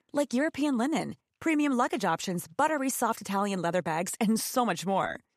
like European linen, premium luggage options, buttery soft Italian leather bags, and so much more.